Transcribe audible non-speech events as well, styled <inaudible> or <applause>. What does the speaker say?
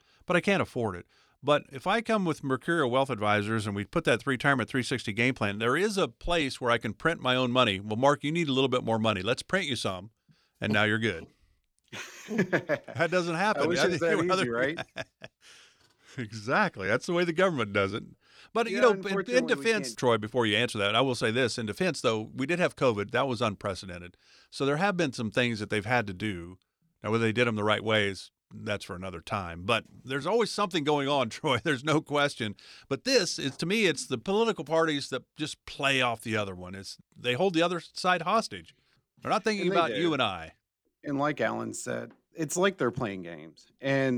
but I can't afford it. But if I come with Mercurial Wealth Advisors and we put that three time 360 game plan, there is a place where I can print my own money. Well, Mark, you need a little bit more money. Let's print you some and now you're good. <laughs> that doesn't happen. I wish that, it was that brother... easy, right? <laughs> exactly. That's the way the government does it. But yeah, you know, in defense, Troy, before you answer that, I will say this. In defense though, we did have COVID. That was unprecedented. So there have been some things that they've had to do. Now whether they did them the right ways. That's for another time, but there's always something going on, Troy. There's no question. But this is to me, it's the political parties that just play off the other one. It's they hold the other side hostage. They're not thinking and they about did. you and I. And like Alan said, it's like they're playing games. And